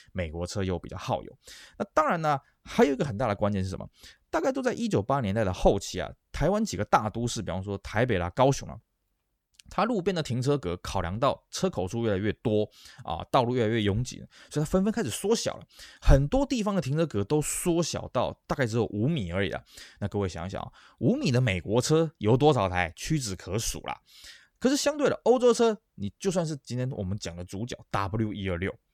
？美国车又比较耗油。那当然呢。还有一个很大的关键是什么？大概都在一九八年代的后期啊，台湾几个大都市，比方说台北啦、啊、高雄啊，它路边的停车格考量到车口数越来越多啊，道路越来越拥挤，所以它纷纷开始缩小了。很多地方的停车格都缩小到大概只有五米而已啊。那各位想一想啊，五米的美国车有多少台？屈指可数啦。可是相对的，欧洲车，你就算是今天我们讲的主角 W 一二六。W126,